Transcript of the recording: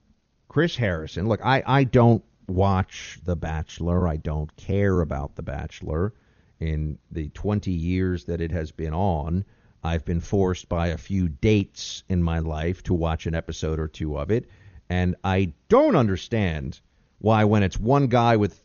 Chris Harrison, look, I, I don't watch The Bachelor. I don't care about The Bachelor. In the 20 years that it has been on, I've been forced by a few dates in my life to watch an episode or two of it. And I don't understand. Why, when it's one guy with,